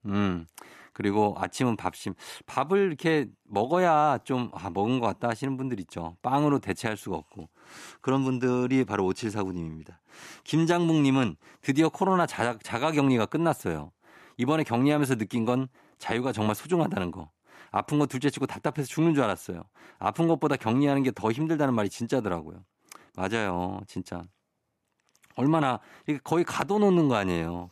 음. 그리고 아침은 밥심. 밥을 이렇게 먹어야 좀, 아, 먹은 것 같다 하시는 분들 있죠. 빵으로 대체할 수가 없고. 그런 분들이 바로 5749님입니다. 김장북님은 드디어 코로나 자가 격리가 끝났어요. 이번에 격리하면서 느낀 건 자유가 정말 소중하다는 거. 아픈 거 둘째 치고 답답해서 죽는 줄 알았어요. 아픈 것보다 격리하는 게더 힘들다는 말이 진짜더라고요. 맞아요. 진짜. 얼마나, 이게 거의 가둬놓는 거 아니에요.